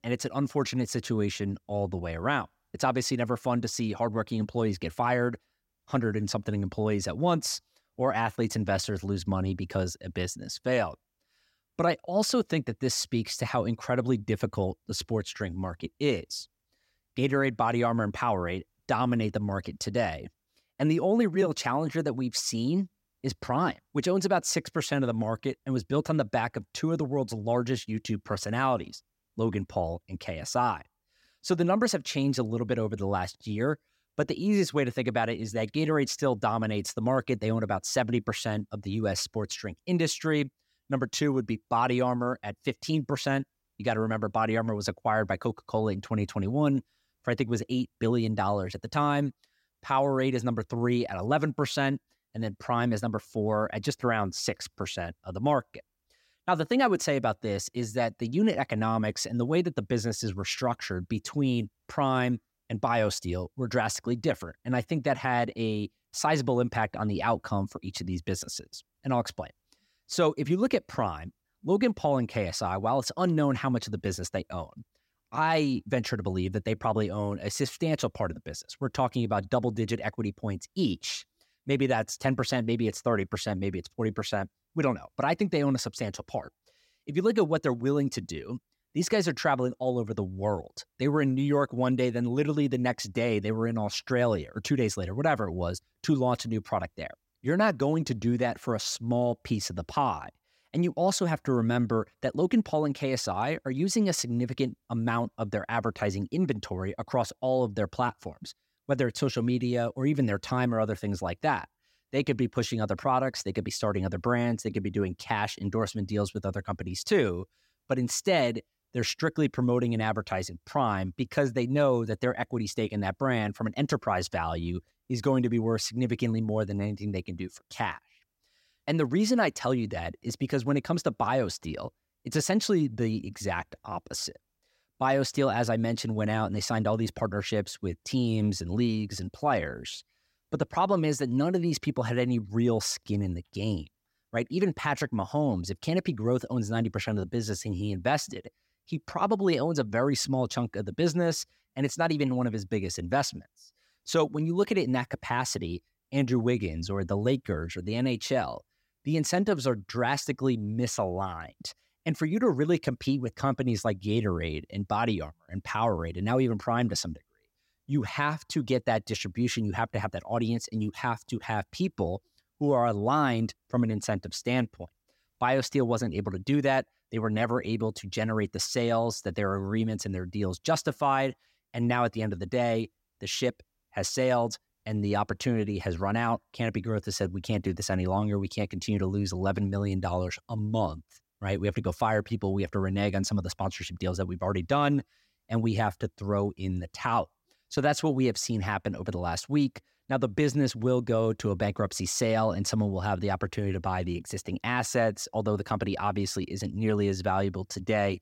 and it's an unfortunate situation all the way around. It's obviously never fun to see hardworking employees get fired, 100 and something employees at once, or athletes, investors lose money because a business failed. But I also think that this speaks to how incredibly difficult the sports drink market is. Gatorade, Body Armor, and Powerade dominate the market today. And the only real challenger that we've seen is Prime, which owns about 6% of the market and was built on the back of two of the world's largest YouTube personalities, Logan Paul and KSI. So the numbers have changed a little bit over the last year, but the easiest way to think about it is that Gatorade still dominates the market. They own about 70% of the US sports drink industry. Number two would be body armor at 15 percent. You got to remember body armor was acquired by Coca-Cola in 2021 for I think it was eight billion dollars at the time. power rate is number three at 11 percent, and then prime is number four at just around six percent of the market. Now the thing I would say about this is that the unit economics and the way that the businesses were structured between prime and biosteel were drastically different. and I think that had a sizable impact on the outcome for each of these businesses. and I'll explain. So, if you look at Prime, Logan Paul and KSI, while it's unknown how much of the business they own, I venture to believe that they probably own a substantial part of the business. We're talking about double digit equity points each. Maybe that's 10%, maybe it's 30%, maybe it's 40%. We don't know, but I think they own a substantial part. If you look at what they're willing to do, these guys are traveling all over the world. They were in New York one day, then literally the next day, they were in Australia or two days later, whatever it was, to launch a new product there. You're not going to do that for a small piece of the pie. And you also have to remember that Logan Paul and KSI are using a significant amount of their advertising inventory across all of their platforms, whether it's social media or even their time or other things like that. They could be pushing other products, they could be starting other brands, they could be doing cash endorsement deals with other companies too. But instead, they're strictly promoting an advertising prime because they know that their equity stake in that brand from an enterprise value. Is going to be worth significantly more than anything they can do for cash. And the reason I tell you that is because when it comes to BioSteel, it's essentially the exact opposite. BioSteel, as I mentioned, went out and they signed all these partnerships with teams and leagues and players. But the problem is that none of these people had any real skin in the game, right? Even Patrick Mahomes, if Canopy Growth owns 90% of the business and he invested, he probably owns a very small chunk of the business and it's not even one of his biggest investments. So, when you look at it in that capacity, Andrew Wiggins or the Lakers or the NHL, the incentives are drastically misaligned. And for you to really compete with companies like Gatorade and Body Armor and Powerade and now even Prime to some degree, you have to get that distribution, you have to have that audience, and you have to have people who are aligned from an incentive standpoint. Biosteel wasn't able to do that. They were never able to generate the sales that their agreements and their deals justified. And now, at the end of the day, the ship has sailed, and the opportunity has run out. Canopy Growth has said, we can't do this any longer. We can't continue to lose $11 million a month, right? We have to go fire people. We have to renege on some of the sponsorship deals that we've already done, and we have to throw in the towel. So that's what we have seen happen over the last week. Now, the business will go to a bankruptcy sale, and someone will have the opportunity to buy the existing assets, although the company obviously isn't nearly as valuable today